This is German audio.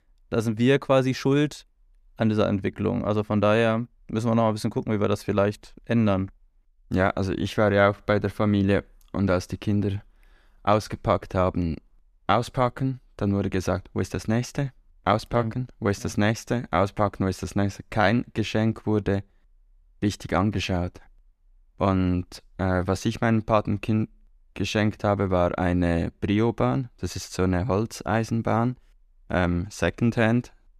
Da sind wir quasi schuld an dieser Entwicklung. Also von daher müssen wir noch ein bisschen gucken, wie wir das vielleicht ändern. Ja, also ich war ja auch bei der Familie und als die Kinder ausgepackt haben, auspacken, dann wurde gesagt, wo ist das Nächste? Auspacken, mhm. wo ist das nächste? Auspacken, wo ist das nächste? Kein Geschenk wurde richtig angeschaut. Und äh, was ich meinem Patenkind geschenkt habe, war eine brio Das ist so eine Holzeisenbahn, ähm, secondhand.